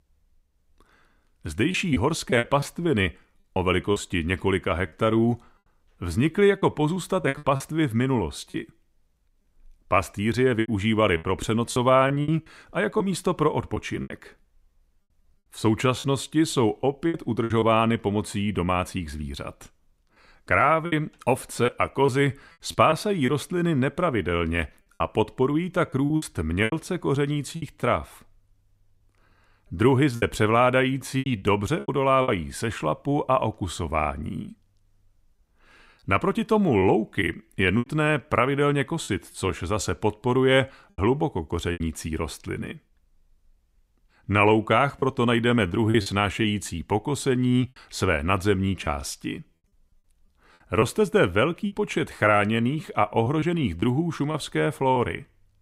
Zdejší horské pastviny o velikosti několika hektarů vznikly jako pozůstatek pastvy v minulosti. Pastýři je využívali pro přenocování a jako místo pro odpočinek. V současnosti jsou opět udržovány pomocí domácích zvířat. Krávy, ovce a kozy spásají rostliny nepravidelně a podporují tak růst mělce kořenících trav. Druhy zde převládající dobře odolávají sešlapu a okusování. Naproti tomu louky je nutné pravidelně kosit, což zase podporuje hluboko kořenící rostliny. Na loukách proto najdeme druhy snášející pokosení své nadzemní části. Roste zde velký počet chráněných a ohrožených druhů šumavské flóry.